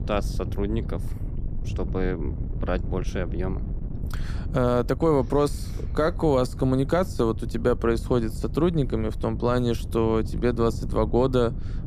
сотрудников, чтобы брать большие объемы. Такой вопрос. Как у вас коммуникация вот у тебя происходит с сотрудниками в том плане, что тебе 22 года